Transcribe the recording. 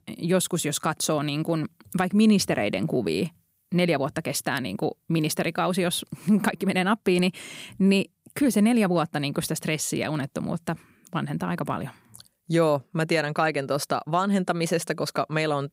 joskus, jos katsoo niin vaikka ministereiden kuvia, neljä vuotta kestää niin kuin ministerikausi, jos kaikki menee nappiin, niin, niin kyllä se neljä vuotta niin sitä stressiä ja unettomuutta vanhentaa aika paljon. Joo, mä tiedän kaiken tuosta vanhentamisesta, koska meillä on